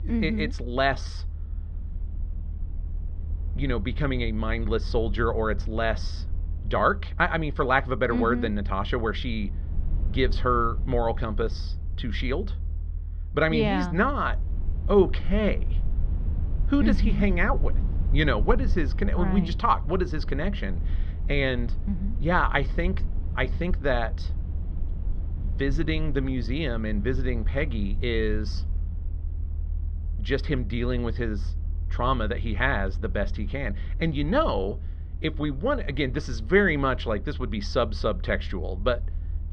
Mm-hmm. It, it's less, you know, becoming a mindless soldier or it's less dark. I, I mean, for lack of a better mm-hmm. word than Natasha, where she gives her moral compass to shield. But I mean, yeah. he's not. Okay, who does he mm-hmm. hang out with? You know, what is his connection? Right. We just talked. What is his connection? And mm-hmm. yeah, I think I think that visiting the museum and visiting Peggy is just him dealing with his trauma that he has the best he can. And you know, if we want again, this is very much like this would be sub but